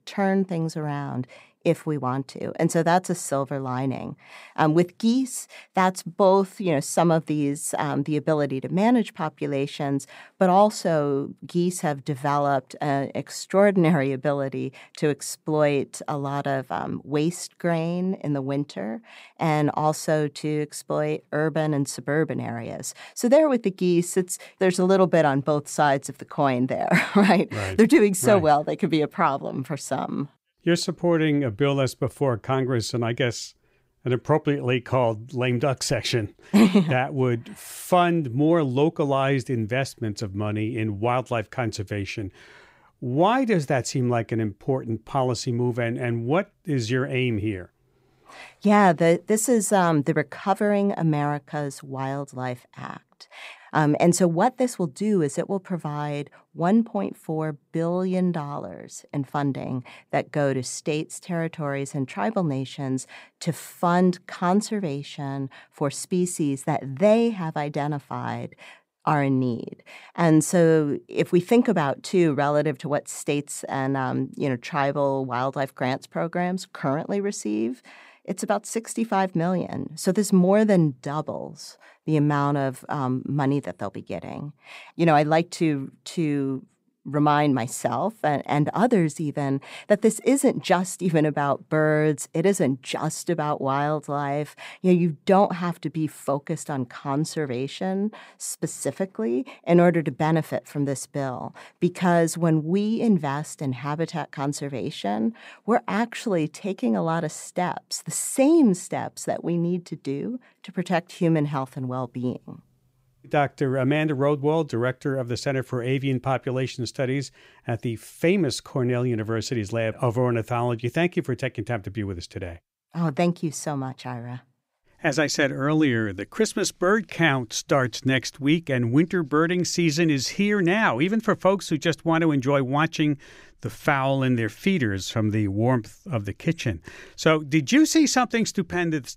turn things around if we want to and so that's a silver lining um, with geese that's both you know some of these um, the ability to manage populations but also geese have developed an extraordinary ability to exploit a lot of um, waste grain in the winter and also to exploit urban and suburban areas so there with the geese it's there's a little bit on both sides of the coin there right, right. they're doing so right. well they could be a problem for some you're supporting a bill that's before Congress, and I guess an appropriately called lame duck section that would fund more localized investments of money in wildlife conservation. Why does that seem like an important policy move, and, and what is your aim here? Yeah, the, this is um, the Recovering America's Wildlife Act. Um, and so, what this will do is, it will provide 1.4 billion dollars in funding that go to states, territories, and tribal nations to fund conservation for species that they have identified are in need. And so, if we think about too relative to what states and um, you know tribal wildlife grants programs currently receive. It's about 65 million, so this more than doubles the amount of um, money that they'll be getting. You know, I like to to. Remind myself and, and others even, that this isn't just even about birds. it isn't just about wildlife. You, know, you don't have to be focused on conservation specifically in order to benefit from this bill. because when we invest in habitat conservation, we're actually taking a lot of steps, the same steps that we need to do to protect human health and well-being. Dr. Amanda Rodewald, Director of the Center for Avian Population Studies at the famous Cornell University's Lab of Ornithology. Thank you for taking time to be with us today. Oh, thank you so much, Ira. As I said earlier, the Christmas bird count starts next week, and winter birding season is here now, even for folks who just want to enjoy watching the fowl in their feeders from the warmth of the kitchen. So, did you see something stupendous